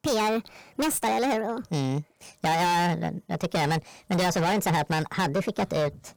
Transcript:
eller hur? Och... Mm. Ja, ja jag, jag tycker det. Men, men du alltså var det inte så här att man hade skickat ut